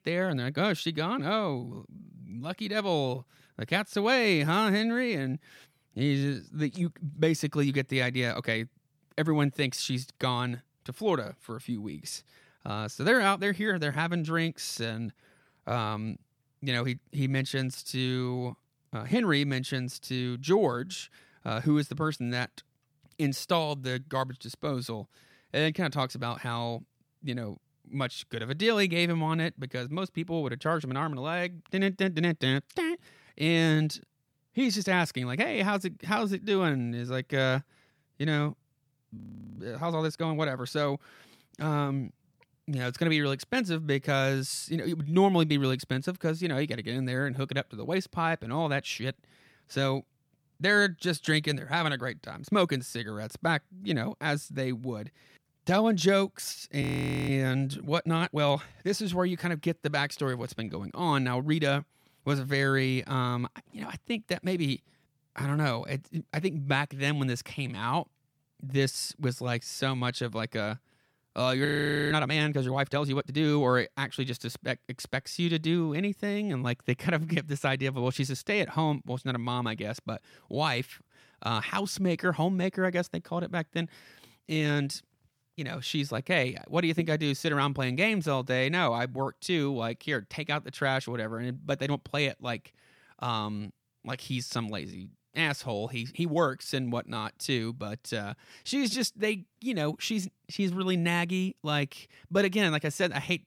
there and they're like oh is she gone oh lucky devil the cat's away huh henry and he's just, the, you basically you get the idea okay everyone thinks she's gone to florida for a few weeks uh, so they're out there here they're having drinks and um, you know he, he mentions to uh, Henry mentions to George uh, who is the person that installed the garbage disposal and kind of talks about how you know much good of a deal he gave him on it because most people would have charged him an arm and a leg and he's just asking like hey how's it how's it doing is like uh you know how's all this going whatever so um you know, it's going to be really expensive because, you know, it would normally be really expensive because, you know, you got to get in there and hook it up to the waste pipe and all that shit. So they're just drinking. They're having a great time smoking cigarettes back, you know, as they would. Telling jokes and whatnot. Well, this is where you kind of get the backstory of what's been going on. Now, Rita was a very, um, you know, I think that maybe, I don't know. It, I think back then when this came out, this was like so much of like a, uh, you're not a man because your wife tells you what to do, or actually just expect, expects you to do anything, and like they kind of get this idea of well, she's a stay-at-home. Well, she's not a mom, I guess, but wife, uh, housemaker, homemaker, I guess they called it back then. And you know, she's like, hey, what do you think I do? Sit around playing games all day? No, I work too. Like here, take out the trash or whatever. And but they don't play it like, um, like he's some lazy asshole. He, he works and whatnot too. But, uh, she's just, they, you know, she's, she's really naggy. Like, but again, like I said, I hate